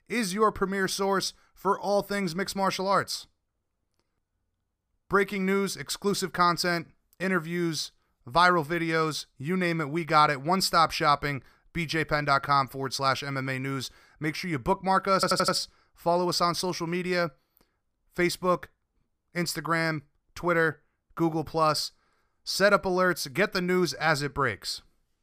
is your premier source for all things mixed martial arts breaking news exclusive content interviews viral videos you name it we got it one-stop shopping bjpenn.com forward slash mma news make sure you bookmark us follow us on social media facebook instagram twitter google+ set up alerts get the news as it breaks